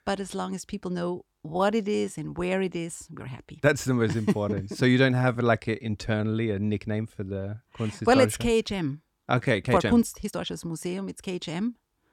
But as long as people know what it is and where it is, we're happy. That's the most important. so you don't have a, like a, internally a nickname for the Kunsthistorisches? Well, it's KHM. Okay, KHM. For Kunsthistorisches Museum, it's KHM.